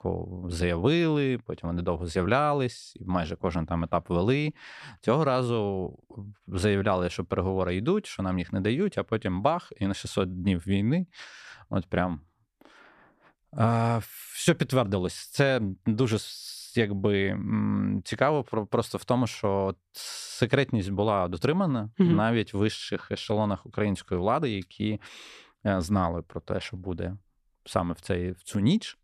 заявили, потім вони довго з'являлись, і майже кожен там етап вели. Цього разу заявляли, що переговори йдуть, що нам їх не дають, а потім бах, і на 600 днів війни. От прям, а, все підтвердилось, це дуже. Якби цікаво, просто в тому, що секретність була дотримана навіть в вищих ешелонах української влади, які знали про те, що буде саме в, цей, в цю ніч.